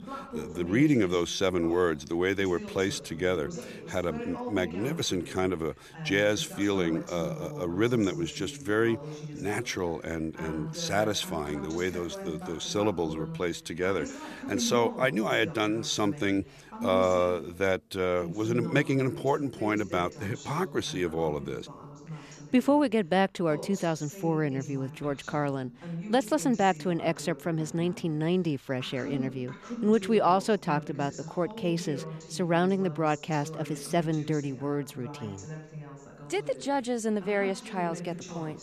the reading of those seven words the way they were placed together had a magnificent kind of a jazz feeling uh, a, a rhythm that was just very natural and and Satisfying the way those the, those syllables were placed together Together. And so I knew I had done something uh, that uh, was an, making an important point about the hypocrisy of all of this. Before we get back to our 2004 interview with George Carlin, let's listen back to an excerpt from his 1990 Fresh Air interview, in which we also talked about the court cases surrounding the broadcast of his Seven Dirty Words routine. Did the judges in the various trials get the point,